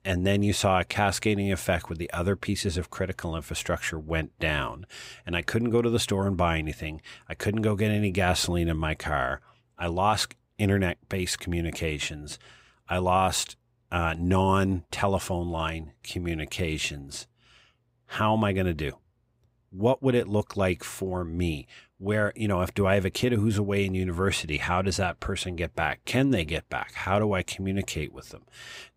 and then you saw a cascading effect with the other pieces of critical infrastructure went down and I couldn't go to the store and buy anything, I couldn't go get any gasoline in my car. I lost internet based communications. I lost uh, non telephone line communications. How am I going to do? What would it look like for me? Where, you know, if do I have a kid who's away in university? How does that person get back? Can they get back? How do I communicate with them?